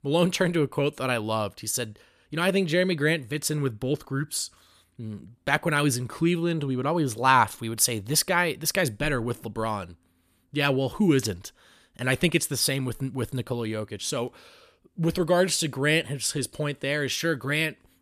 Malone turned to a quote that I loved. He said you know, I think Jeremy Grant fits in with both groups. Back when I was in Cleveland, we would always laugh. We would say, "This guy, this guy's better with LeBron." Yeah, well, who isn't? And I think it's the same with with Nikola Jokic. So, with regards to Grant, his, his point there is sure Grant